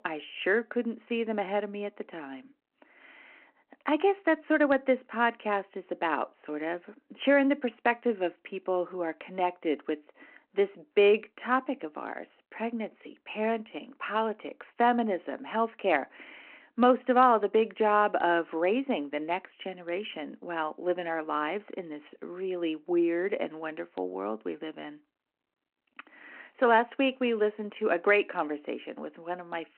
I sure couldn't see them ahead of me at the time. I guess that's sort of what this podcast is about, sort of sharing the perspective of people who are connected with this big topic of ours pregnancy, parenting, politics, feminism, healthcare. Most of all, the big job of raising the next generation while living our lives in this really weird and wonderful world we live in. So, last week we listened to a great conversation with one of my